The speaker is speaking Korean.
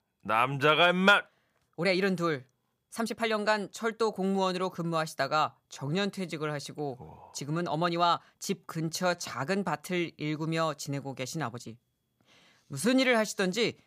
남자가 인마 올해 일은 둘. 38년간 철도 공무원으로 근무하시다가 정년 퇴직을 하시고 지금은 어머니와 집 근처 작은 밭을 일구며 지내고 계신 아버지. 무슨 일을 하시던지